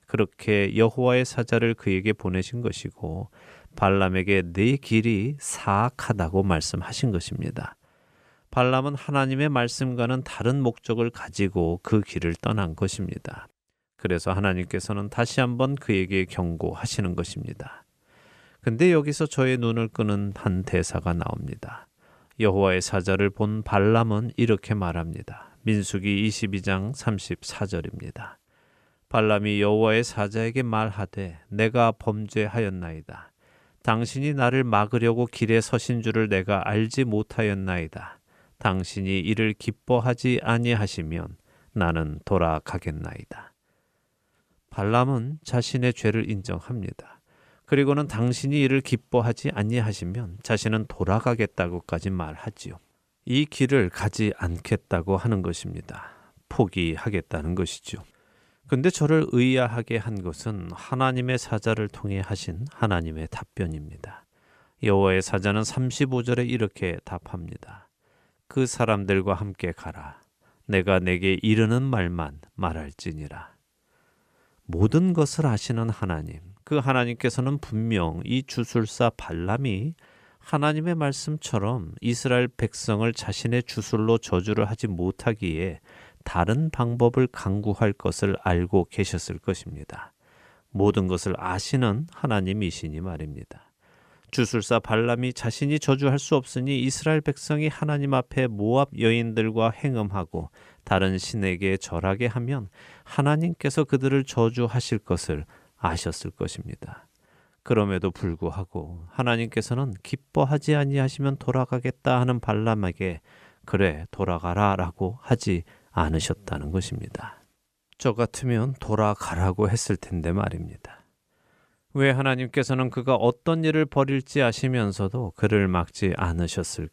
그렇게 여호와의 사자를 그에게 보내신 것이고, 발람에게 내네 길이 사악하다고 말씀하신 것입니다. 발람은 하나님의 말씀과는 다른 목적을 가지고 그 길을 떠난 것입니다. 그래서 하나님께서는 다시 한번 그에게 경고하시는 것입니다. 근데 여기서 저의 눈을 끄는 한 대사가 나옵니다. 여호와의 사자를 본 발람은 이렇게 말합니다. 민숙이 22장 34절입니다. 발람이 여호와의 사자에게 말하되 내가 범죄하였나이다. 당신이 나를 막으려고 길에 서신 줄을 내가 알지 못하였나이다. 당신이 이를 기뻐하지 아니하시면 나는 돌아가겠나이다 발람은 자신의 죄를 인정합니다 그리고는 당신이 이를 기뻐하지 아니하시면 자신은 돌아가겠다고까지 말하지요 이 길을 가지 않겠다고 하는 것입니다 포기하겠다는 것이죠 그런데 저를 의아하게 한 것은 하나님의 사자를 통해 하신 하나님의 답변입니다 여호와의 사자는 35절에 이렇게 답합니다 그 사람들과 함께 가라. 내가 내게 이르는 말만 말할 지니라. 모든 것을 아시는 하나님, 그 하나님께서는 분명 이 주술사 발람이 하나님의 말씀처럼 이스라엘 백성을 자신의 주술로 저주를 하지 못하기에 다른 방법을 강구할 것을 알고 계셨을 것입니다. 모든 것을 아시는 하나님이시니 말입니다. 주술사 발람이 자신이 저주할 수 없으니 이스라엘 백성이 하나님 앞에 모압 여인들과 행음하고 다른 신에게 절하게 하면 하나님께서 그들을 저주하실 것을 아셨을 것입니다. 그럼에도 불구하고 하나님께서는 기뻐하지 아니하시면 돌아가겠다 하는 발람에게 그래 돌아가라라고 하지 않으셨다는 것입니다. 저 같으면 돌아가라고 했을 텐데 말입니다. 왜 하나님께서는 그가 어떤 일을 벌일지 아시면서도 그를 막지